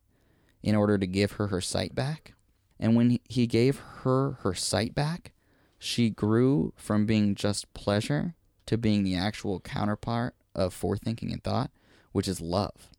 in order to give her her sight back and when he gave her her sight back she grew from being just pleasure to being the actual counterpart of forethinking and thought which is love